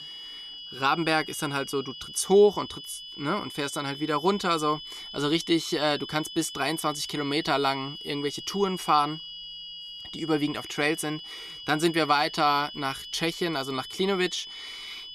Rabenberg ist dann halt so, du trittst hoch und, trittst, ne, und fährst dann halt wieder runter. So. Also richtig, äh, du kannst bis 23 Kilometer lang irgendwelche Touren fahren, die überwiegend auf Trails sind. Dann sind wir weiter nach Tschechien, also nach Klinovic.